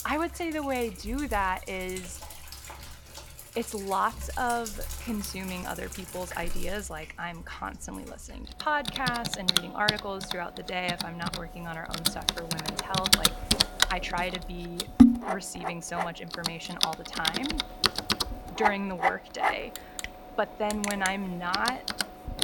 I would say the way I do that is it's lots of consuming other people's ideas. Like, I'm constantly listening to podcasts and reading articles throughout the day. If I'm not working on our own stuff for women's health, like, I try to be receiving so much information all the time. During the workday, But then when I'm not